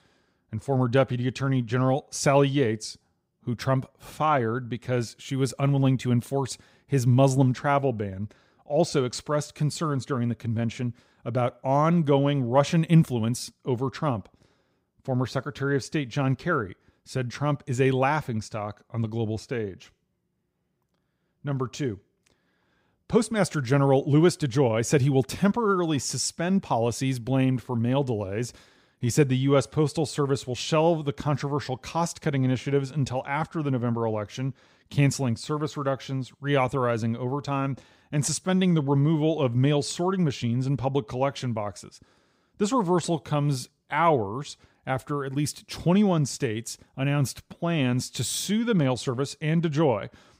And former Deputy Attorney General Sally Yates, who Trump fired because she was unwilling to enforce his Muslim travel ban, also expressed concerns during the convention about ongoing Russian influence over Trump. Former Secretary of State John Kerry said Trump is a laughingstock on the global stage. Number two. Postmaster General Louis DeJoy said he will temporarily suspend policies blamed for mail delays. He said the U.S. Postal Service will shelve the controversial cost cutting initiatives until after the November election, canceling service reductions, reauthorizing overtime, and suspending the removal of mail sorting machines and public collection boxes. This reversal comes hours after at least 21 states announced plans to sue the mail service and DeJoy.